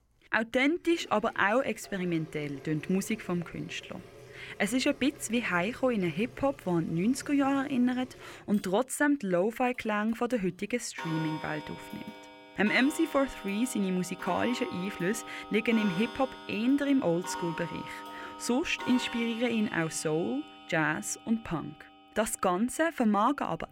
Authentisch, aber auch experimentell, klingt die Musik vom Künstler. Es ist ein bisschen wie Heiko in einem Hip-Hop, der an die 90er-Jahre erinnert und trotzdem den lo fi von der heutigen Streaming-Welt aufnimmt. Am MC43, seine musikalischen Einflüsse liegen im Hip-Hop eher im Oldschool-Bereich. Sonst inspirieren ihn auch Soul, Jazz und Punk. Das Ganze vermag er aber